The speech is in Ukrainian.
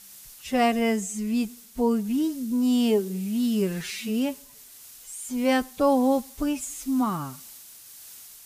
через відповідні вірші святого Письма.